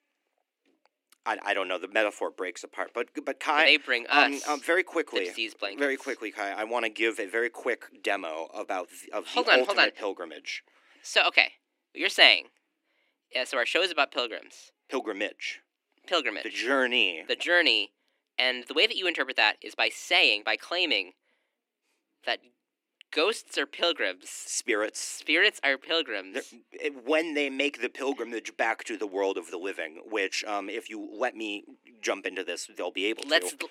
I, I don't know. The metaphor breaks apart. But but, Kai, they bring um, us um, very quickly. The disease blankets. Very quickly, Kai. I want to give a very quick demo about the, of hold the on, ultimate hold on. pilgrimage. So okay, what you're saying, yeah. So our show is about pilgrims. Pilgrimage. Pilgrimage. The journey. The journey, and the way that you interpret that is by saying, by claiming, that. Ghosts are pilgrims. Spirits. Spirits are pilgrims. When they make the pilgrimage back to the world of the living, which, um, if you let me jump into this, they'll be able Let's, to.